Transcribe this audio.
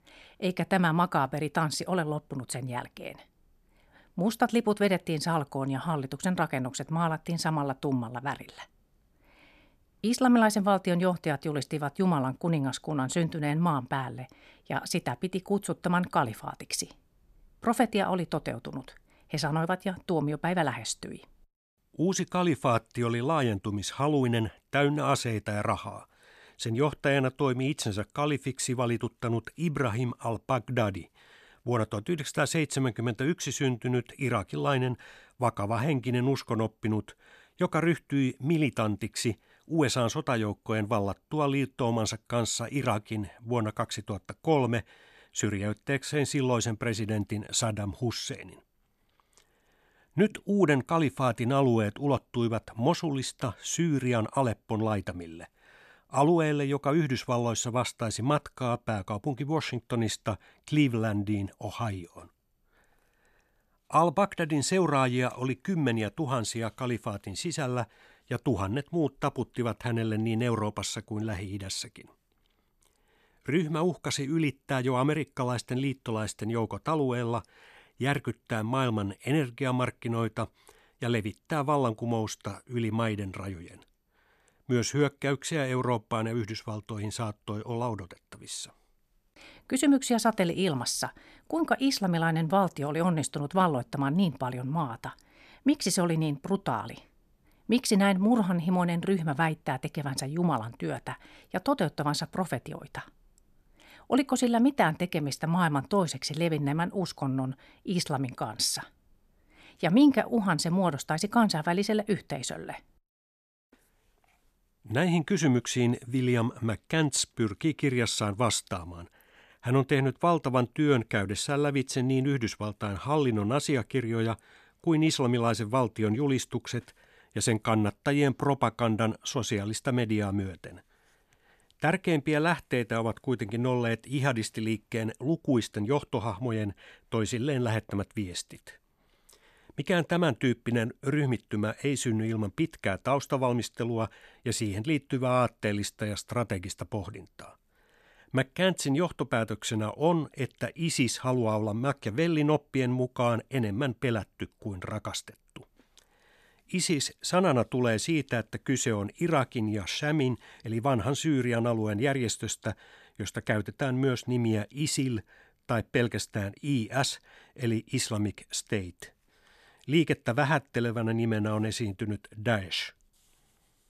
Eikä tämä makaperi tanssi ole loppunut sen jälkeen. Mustat liput vedettiin salkoon ja hallituksen rakennukset maalattiin samalla tummalla värillä. Islamilaisen valtion johtajat julistivat Jumalan kuningaskunnan syntyneen maan päälle, ja sitä piti kutsuttamaan kalifaatiksi. Profetia oli toteutunut, he sanoivat, ja tuomiopäivä lähestyi. Uusi kalifaatti oli laajentumishaluinen, täynnä aseita ja rahaa. Sen johtajana toimi itsensä kalifiksi valituttanut Ibrahim al-Baghdadi, vuonna 1971 syntynyt irakilainen, vakava henkinen uskonoppinut, joka ryhtyi militantiksi USA-sotajoukkojen vallattua liittoomansa kanssa Irakin vuonna 2003 syrjäytteekseen silloisen presidentin Saddam Husseinin. Nyt uuden kalifaatin alueet ulottuivat Mosulista Syyrian Aleppon laitamille, alueelle joka Yhdysvalloissa vastaisi matkaa pääkaupunki Washingtonista Clevelandiin Ohioon. Al-Baghdadin seuraajia oli kymmeniä tuhansia kalifaatin sisällä ja tuhannet muut taputtivat hänelle niin Euroopassa kuin Lähi-idässäkin. Ryhmä uhkasi ylittää jo amerikkalaisten liittolaisten joukot alueella, järkyttää maailman energiamarkkinoita ja levittää vallankumousta yli maiden rajojen. Myös hyökkäyksiä Eurooppaan ja Yhdysvaltoihin saattoi olla odotettavissa. Kysymyksiä sateli ilmassa. Kuinka islamilainen valtio oli onnistunut valloittamaan niin paljon maata? Miksi se oli niin brutaali? Miksi näin murhanhimoinen ryhmä väittää tekevänsä Jumalan työtä ja toteuttavansa profetioita? Oliko sillä mitään tekemistä maailman toiseksi levinneemmän uskonnon islamin kanssa? Ja minkä uhan se muodostaisi kansainväliselle yhteisölle? Näihin kysymyksiin William McCants pyrkii kirjassaan vastaamaan. Hän on tehnyt valtavan työn käydessään lävitse niin Yhdysvaltain hallinnon asiakirjoja kuin islamilaisen valtion julistukset ja sen kannattajien propagandan sosiaalista mediaa myöten. Tärkeimpiä lähteitä ovat kuitenkin olleet ihadistiliikkeen lukuisten johtohahmojen toisilleen lähettämät viestit. Mikään tämän tyyppinen ryhmittymä ei synny ilman pitkää taustavalmistelua ja siihen liittyvää aatteellista ja strategista pohdintaa. McCantsin johtopäätöksenä on, että ISIS haluaa olla Machiavellin oppien mukaan enemmän pelätty kuin rakastettu. ISIS sanana tulee siitä, että kyse on Irakin ja Shamin, eli vanhan Syyrian alueen järjestöstä, josta käytetään myös nimiä ISIL tai pelkästään IS, eli Islamic State. Liikettä vähättelevänä nimenä on esiintynyt Daesh.